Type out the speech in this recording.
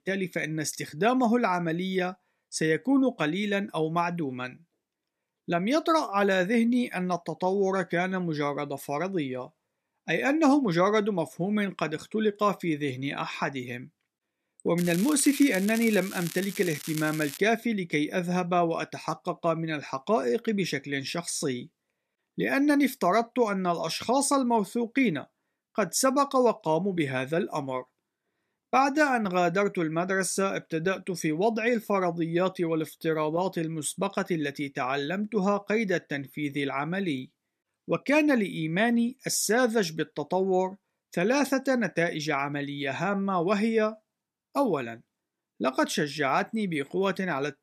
فإن استخدامه العملي سيكون قليلًا أو معدومًا. لم يطرأ على ذهني أن التطور كان مجرد فرضية، أي أنه مجرد مفهوم قد اختُلق في ذهن أحدهم. ومن المؤسف انني لم امتلك الاهتمام الكافي لكي اذهب واتحقق من الحقائق بشكل شخصي لانني افترضت ان الاشخاص الموثوقين قد سبق وقاموا بهذا الامر بعد ان غادرت المدرسه ابتدات في وضع الفرضيات والافتراضات المسبقه التي تعلمتها قيد التنفيذ العملي وكان لايماني الساذج بالتطور ثلاثه نتائج عمليه هامه وهي أولاً: لقد شجعتني بقوة على